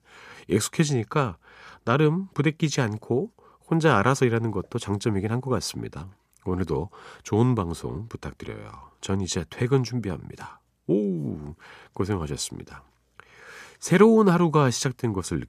익숙해지니까 나름 부대끼지 않고 혼자 알아서 일하는 것도 장점이긴 한것 같습니다. 오늘도 좋은 방송 부탁드려요. 전 이제 퇴근 준비합니다. 오, 고생하셨습니다. 새로운 하루가 시작된 것을